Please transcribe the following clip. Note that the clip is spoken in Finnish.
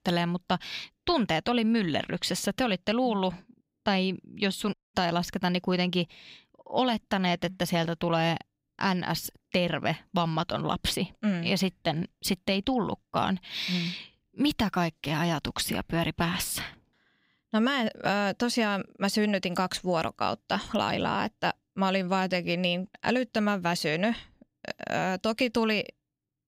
mutta tunteet oli myllerryksessä. Te olitte luullut tai jos sun unta ei lasketa, niin kuitenkin olettaneet, että sieltä tulee ns. terve, vammaton lapsi, mm. ja sitten, sitten ei tullutkaan. Mm. Mitä kaikkea ajatuksia pyöri päässä? No mä tosiaan, mä synnytin kaksi vuorokautta lailla, että mä olin vaan niin älyttömän väsynyt. Toki tuli